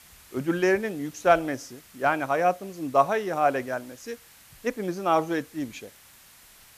ödüllerinin yükselmesi, yani hayatımızın daha iyi hale gelmesi hepimizin arzu ettiği bir şey.